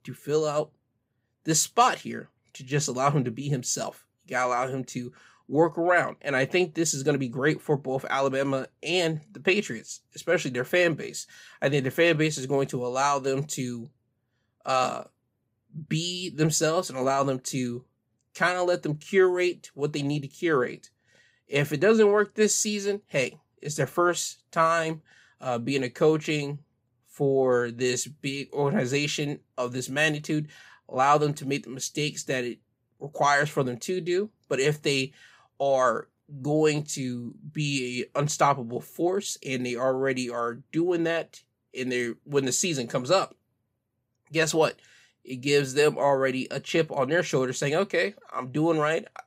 to fill out this spot here to just allow him to be himself. You gotta allow him to work around. And I think this is gonna be great for both Alabama and the Patriots, especially their fan base. I think their fan base is going to allow them to, uh, be themselves and allow them to, kind of let them curate what they need to curate. If it doesn't work this season, hey, it's their first time uh, being a coaching for this big organization of this magnitude. Allow them to make the mistakes that it requires for them to do. But if they are going to be an unstoppable force and they already are doing that, and they when the season comes up, guess what? It gives them already a chip on their shoulder, saying, "Okay, I'm doing right.